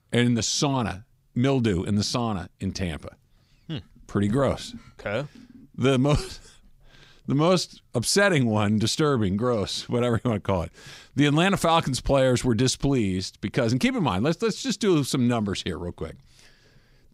and in the sauna, mildew in the sauna in Tampa. Hmm. Pretty gross. Okay. The most. the most upsetting one disturbing gross whatever you want to call it the atlanta falcons players were displeased because and keep in mind let's let's just do some numbers here real quick